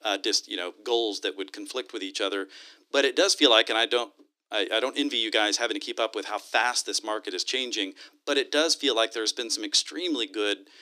uh, dist- you know goals that would conflict with each other. But it does feel like, and I don't, I, I don't envy you guys having to keep up with how fast this market is changing. But it does feel like there's been some extremely good